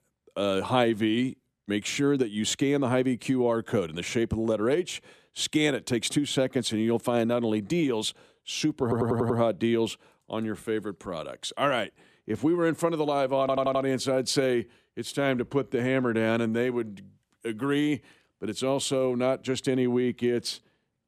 high v make sure that you scan the Hy-V QR code in the shape of the letter H. Scan it, it takes two seconds, and you'll find not only deals, super hot deals on your favorite products. All right. If we were in front of the live audience, I'd say it's time to put the hammer down, and they would agree, but it's also not just any week, it's